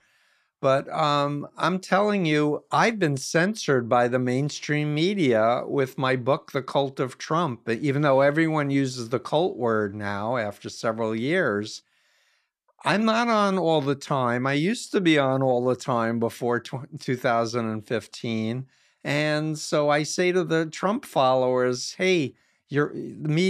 but um, I'm telling you, I've been censored by the mainstream media with my book, The Cult of Trump. Even though everyone uses the cult word now after several years, I'm not on all the time. I used to be on all the time before t- 2015. And so I say to the Trump followers hey, you're, the